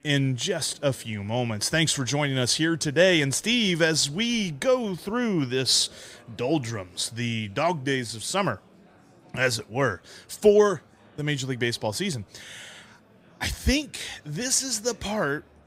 in just a few moments. Thanks for joining us here today. And Steve, as we go through this doldrums, the dog days of summer, as it were, for the Major League Baseball season, I think this is the part